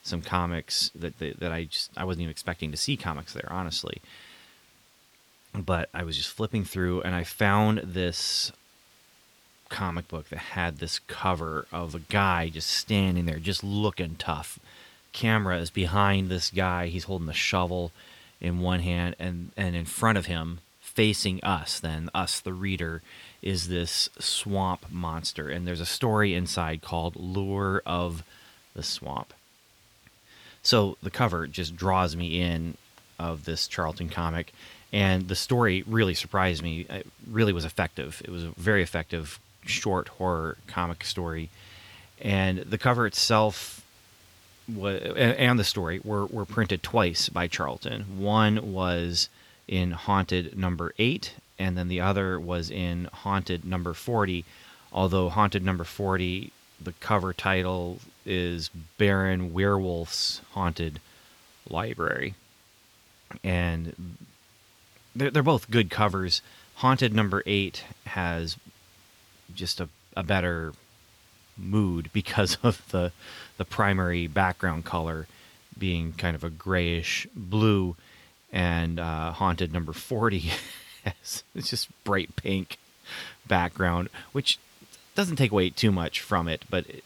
some comics that, that that I just I wasn't even expecting to see comics there honestly. But I was just flipping through and I found this comic book that had this cover of a guy just standing there, just looking tough. Camera is behind this guy. He's holding the shovel in one hand and and in front of him. Facing us, then us, the reader, is this swamp monster. And there's a story inside called Lure of the Swamp. So the cover just draws me in of this Charlton comic. And the story really surprised me. It really was effective. It was a very effective short horror comic story. And the cover itself was, and the story were, were printed twice by Charlton. One was in Haunted Number Eight, and then the other was in Haunted Number Forty. Although Haunted Number 40, the cover title is Baron Werewolf's Haunted Library. And they're they're both good covers. Haunted number eight has just a, a better mood because of the the primary background color being kind of a grayish blue and uh haunted number 40 it's just bright pink background which doesn't take away too much from it but